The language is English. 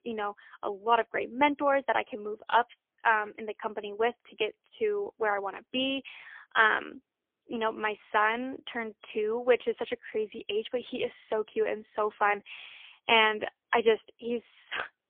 you know a lot of great mentors that i can move up um, in the company with to get to where i want to be um you know my son turned two which is such a crazy age but he is so cute and so fun and i just he's so,